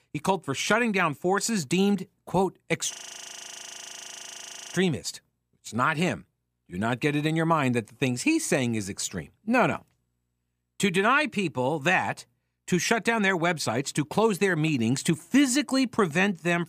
He called for shutting down forces deemed, quote, extremist. It's not him. Do not get it in your mind that the things he's saying is extreme. No, no. To deny people that, to shut down their websites, to close their meetings, to physically prevent them